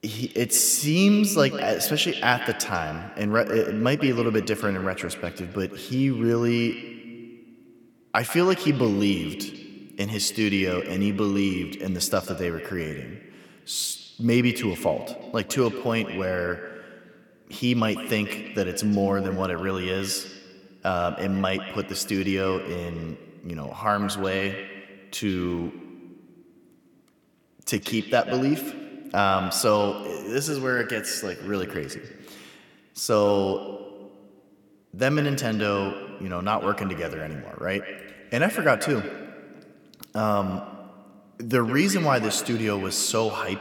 it seems like especially at the time, and re- it might be a little bit different in retrospective, but he really, I feel like he believed. In his studio and he believed in the stuff that they were creating maybe to a fault like to a point where he might think that it's more than what it really is um it might put the studio in you know harm's way to to keep that belief um so this is where it gets like really crazy so them and nintendo you know not working together anymore right and i forgot too um, the reason why this studio was so